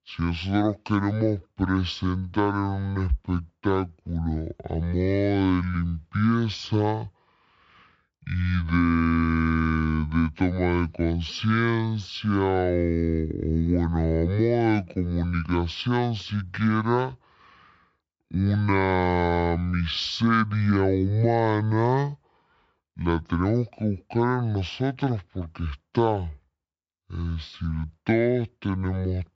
si nosotros queremos presentar en un espectáculo a modo de limpieza y de, de toma de conciencia o, o bueno a modo de comunicación siquiera una miseria humana la tenemos que buscar en nosotros porque está. Es decir, todos tenemos